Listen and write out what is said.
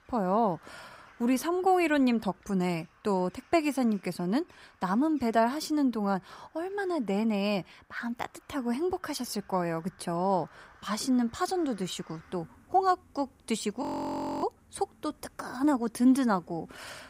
우리 301호 님 덕분에 또 택배 기사님께서는 남은 배달 하시는 동안 얼마나 내내 마음 따뜻하고 행복하셨을 거예요. 그쵸 맛있는 파전도 드시고 또 홍합국 드시고 속도 뜨끈하고 든든하고